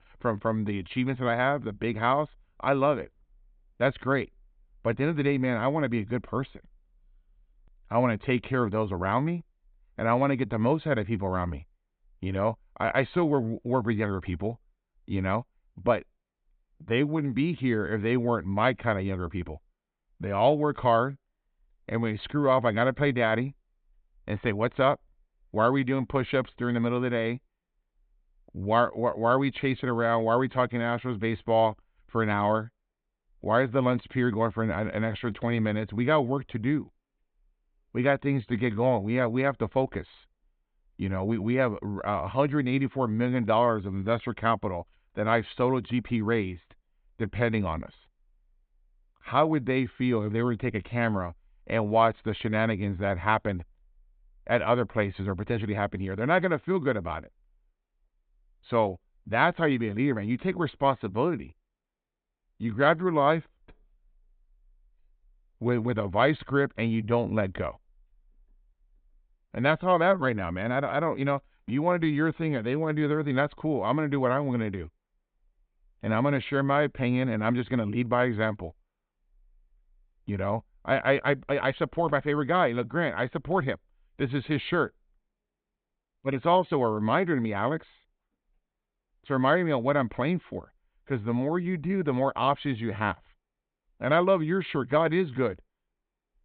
from, from the achievements that I have, the big house, I love it. That's great. But at the end of the day, man, I want to be a good person. I want to take care of those around me and I want to get the most out of people around me. You know, I still work were, with were younger people, you know, but they wouldn't be here if they weren't my kind of younger people. They all work hard, and when screw off, I got to play daddy and say, what's up? Why are we doing push-ups during the middle of the day? Why, why why are we chasing around? Why are we talking Astros baseball for an hour? Why is the lunch period going for an, an extra 20 minutes? We got work to do. We got things to get going. We have, we have to focus. You know, we, we have $184 million of investor capital that I've Solo GP raised, depending on us. How would they feel if they were to take a camera and watch the shenanigans that happened at other places or potentially happen here? They're not going to feel good about it. So that's how you be a leader, man. You take responsibility, you grab your life with, with a vice grip and you don't let go. And that's how I'm at right now, man. I don't, I don't, you know, you want to do your thing or they want to do their thing. That's cool. I'm going to do what I'm going to do. And I'm going to share my opinion and I'm just going to lead by example. You know, I, I, I, I support my favorite guy. Look, Grant, I support him. This is his shirt. But it's also a reminder to me, Alex. It's reminding me of what I'm playing for. Because the more you do, the more options you have. And I love your shirt. God is good.